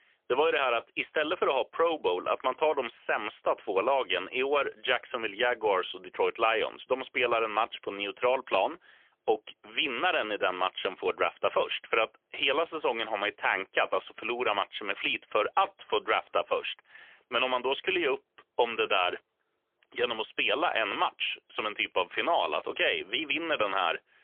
Det var ju det här att istället för att ha pro bowl, att man tar de sämsta två lagen, i år Jacksonville Jaguars och Detroit Lions. De spelar en match på neutral plan och vinnaren i den matchen får drafta först. För att Hela säsongen har man ju tankat, alltså förlora matchen med flit för att få drafta först. Men om man då skulle ge upp om det där genom att spela en match som en typ av final. Att okej, okay, vi vinner den här